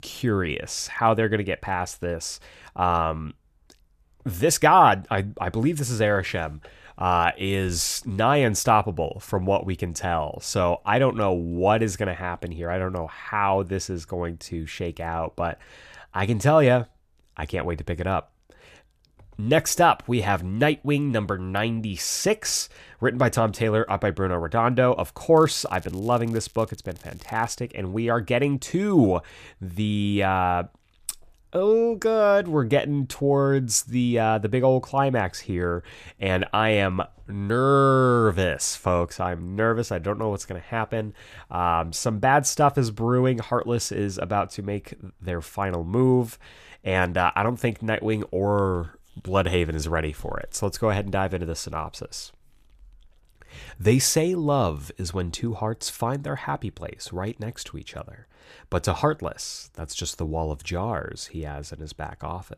curious how they're going to get past this. Um this god, I I believe this is Ereshem, uh is nigh unstoppable from what we can tell. So, I don't know what is going to happen here. I don't know how this is going to shake out, but I can tell you, I can't wait to pick it up. Next up, we have Nightwing number 96. Written by Tom Taylor, up by Bruno Redondo. Of course, I've been loving this book. It's been fantastic. And we are getting to the, uh, oh, good. We're getting towards the, uh, the big old climax here. And I am nervous, folks. I'm nervous. I don't know what's going to happen. Um, some bad stuff is brewing. Heartless is about to make their final move. And uh, I don't think Nightwing or Bloodhaven is ready for it. So let's go ahead and dive into the synopsis. They say love is when two hearts find their happy place right next to each other. But to Heartless, that's just the wall of jars he has in his back